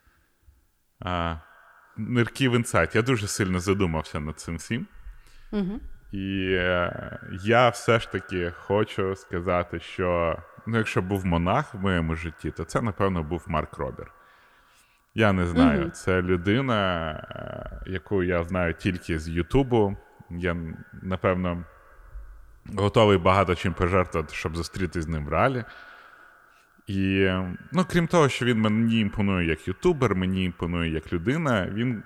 а, нирків інсайт. Я дуже сильно задумався над цим всім. Mm-hmm. І я все ж таки хочу сказати, що ну, якщо був монах в моєму житті, то це, напевно, був Марк Робер. Я не знаю. Угу. Це людина, яку я знаю тільки з Ютубу. Я напевно готовий багато чим пожертвувати, щоб зустрітися з ним в ралі. І, ну, крім того, що він мені імпонує як ютубер, мені імпонує як людина, він